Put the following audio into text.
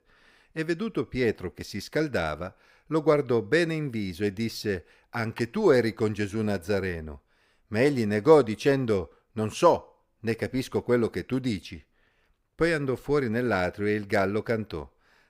e veduto Pietro che si scaldava, lo guardò bene in viso e disse: "Anche tu eri con Gesù Nazareno". Ma egli negò dicendo: "Non so, né capisco quello che tu dici". Poi andò fuori nell'atrio e il gallo cantò.